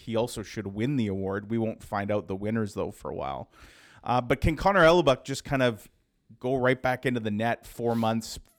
he also should win the award we won't find out the winners though for a while uh, but can connor Ellibuck just kind of go right back into the net four months